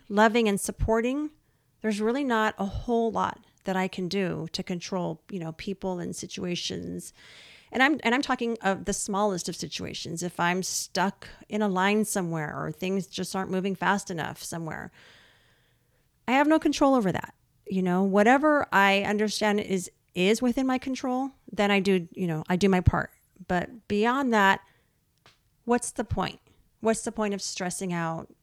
loving and supporting there's really not a whole lot that i can do to control you know people and situations and i'm and i'm talking of the smallest of situations if i'm stuck in a line somewhere or things just aren't moving fast enough somewhere i have no control over that you know whatever i understand is is within my control then i do you know i do my part but beyond that what's the point what's the point of stressing out